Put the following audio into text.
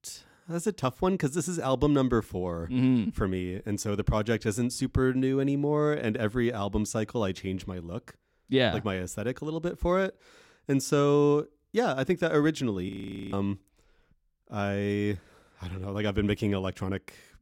that's a tough one because this is album number four mm. for me and so the project isn't super new anymore and every album cycle i change my look yeah like my aesthetic a little bit for it and so yeah i think that originally um, i i don't know like i've been making electronic